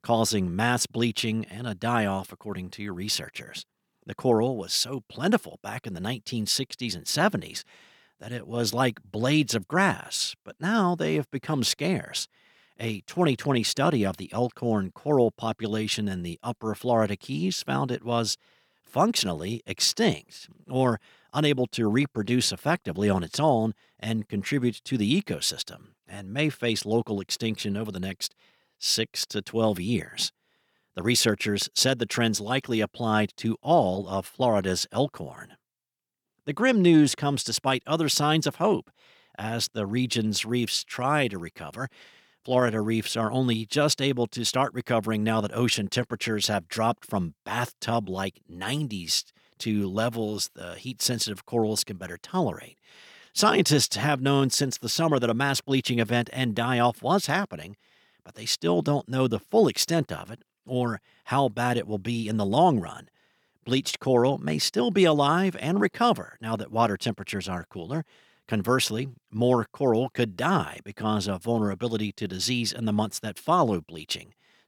causing mass bleaching and a die-off according to your researchers. The coral was so plentiful back in the 1960s and 70s that it was like blades of grass, but now they have become scarce. A 2020 study of the Elkhorn coral population in the Upper Florida Keys found it was Functionally extinct or unable to reproduce effectively on its own and contribute to the ecosystem, and may face local extinction over the next 6 to 12 years. The researchers said the trends likely applied to all of Florida's elkhorn. The grim news comes despite other signs of hope as the region's reefs try to recover. Florida reefs are only just able to start recovering now that ocean temperatures have dropped from bathtub like 90s to levels the heat sensitive corals can better tolerate. Scientists have known since the summer that a mass bleaching event and die off was happening, but they still don't know the full extent of it or how bad it will be in the long run. Bleached coral may still be alive and recover now that water temperatures are cooler. Conversely, more coral could die because of vulnerability to disease in the months that follow bleaching,